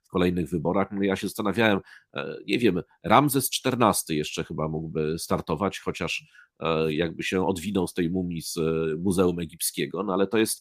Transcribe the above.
w kolejnych wyborach, no ja się zastanawiałem, nie wiem, Ramzes XIV jeszcze chyba mógłby startować, chociaż jakby się odwinął z tej mumii z Muzeum Egipskiego, no ale to jest